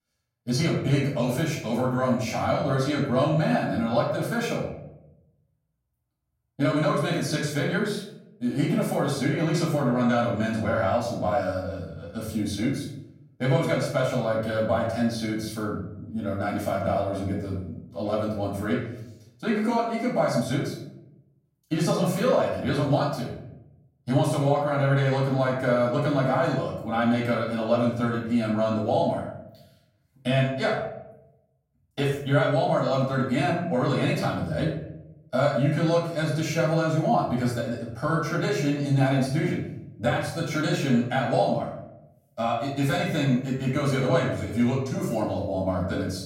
Is he a big, oafish, overgrown child? Or is he a grown man and an elected official? You know, we know he's making six figures. He can afford a suit. He can at least afford to run down to a Men's Warehouse and buy a, a, a few suits. They've always got a special like uh, buy ten suits for you know ninety five dollars and get the eleventh one free. So he could go out and he could buy some suits. He just doesn't feel like it. He doesn't want to. He wants to walk around every day looking like uh, looking like I look when I make a an eleven thirty p.m. run to Walmart. And yeah, if you're at Walmart eleven thirty p.m. or really any time of day. Uh, you can look as dishevelled as you want because that, per tradition in that institution that's the tradition at Walmart uh, if anything it, it goes the other way if you look too formal at Walmart then it's